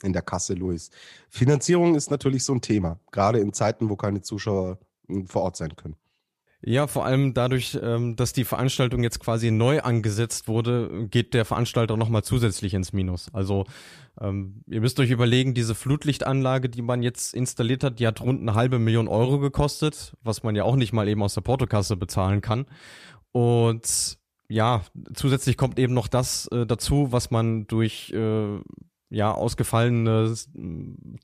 in der Kasse, Louis. Finanzierung ist natürlich so ein Thema, gerade in Zeiten, wo keine Zuschauer vor Ort sein können. Ja, vor allem dadurch, dass die Veranstaltung jetzt quasi neu angesetzt wurde, geht der Veranstalter noch mal zusätzlich ins Minus. Also ihr müsst euch überlegen: Diese Flutlichtanlage, die man jetzt installiert hat, die hat rund eine halbe Million Euro gekostet, was man ja auch nicht mal eben aus der Portokasse bezahlen kann. Und ja, zusätzlich kommt eben noch das dazu, was man durch ja ausgefallene